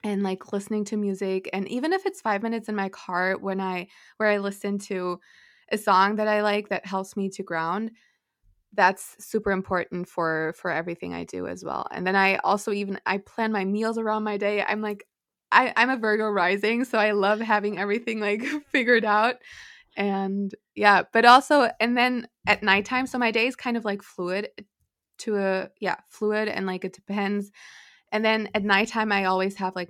and like listening to music and even if it's 5 minutes in my car when I where I listen to a song that I like that helps me to ground that's super important for for everything i do as well and then i also even i plan my meals around my day i'm like I, i'm a virgo rising so i love having everything like figured out and yeah but also and then at nighttime so my day is kind of like fluid to a yeah fluid and like it depends and then at nighttime i always have